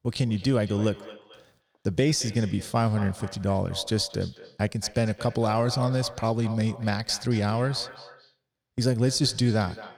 what can you do?" I go, "Look, the base is gonna be five hundred and fifty dollars. Just to, I can spend a couple hours on this, probably max three hours." He's like, "Let's just do that,"